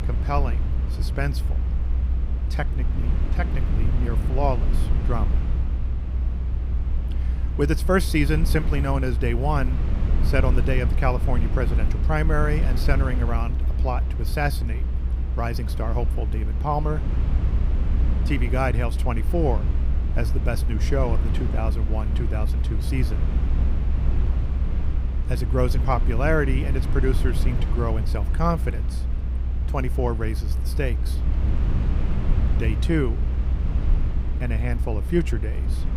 compelling, suspenseful. Technically, technically, near flawless drama. With its first season, simply known as Day One, set on the day of the California presidential primary and centering around a plot to assassinate rising star hopeful David Palmer, TV Guide hails 24 as the best new show of the 2001 2002 season. As it grows in popularity and its producers seem to grow in self confidence, 24 raises the stakes. Day two, and a handful of future days,